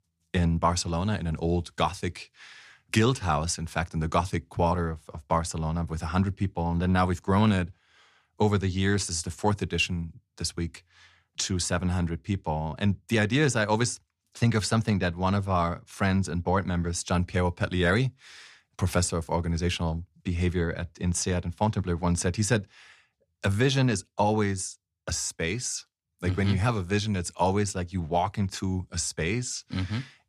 In Barcelona, in an old Gothic guild house, in fact, in the Gothic quarter of, of Barcelona, with 100 people. And then now we've grown it over the years. This is the fourth edition this week to 700 people. And the idea is I always think of something that one of our friends and board members, Gian Piero Petlieri, professor of organizational behavior at INSEAD and Fontainebleau, once said. He said, A vision is always a space. Like mm-hmm. when you have a vision, it's always like you walk into a space. Mm-hmm